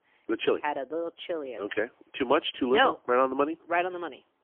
the chili it had a little chili in okay it. too much too little no. right on the money right on the money